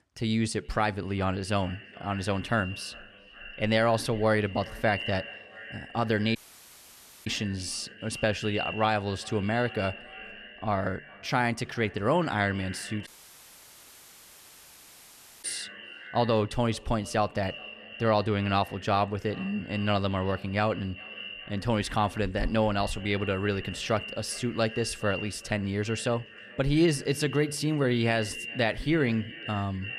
to use it privately on his own on his own terms. And they're also worried about the fact that other nations, especially rivals to America, are trying to create their own Iron Man suits. Although Tony's points out that they're all doing an awful job with it and, and none of them are working out and, and tony's confident that no one else will be able to really construct a suit like this for at least 10 years or so but he is it's a great scene where he has that hearing um,